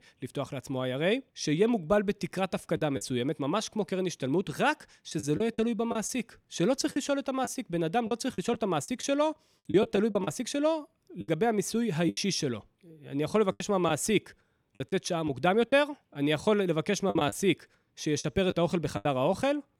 לפתוח לעצמו IRA, שיהיה מוגבל בתקרת הפקדה מסוימת, ממש כמו קרן השתלמות, רק שזה לא יהיה תלוי במעסיק, שלא צריך לשאול את המעסיק, בן אדם לא צריך לשאול את המעסיק שלו, להיות תלוי במעסיק שלו לגבי המיסוי האישי שלו. אני יכול לבקש מהמעסיק לצאת שעה מוקדם יותר, אני יכול לבקש שישפר את האוכל בחדר האוכל,